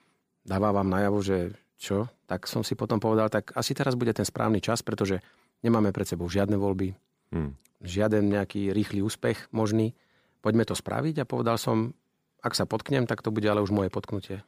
dáva vám najavo, že čo, tak som si potom povedal, tak asi teraz bude ten správny čas, pretože Nemáme pred sebou žiadne voľby, hmm. žiaden nejaký rýchly úspech možný. Poďme to spraviť a povedal som, ak sa potknem, tak to bude ale už moje potknutie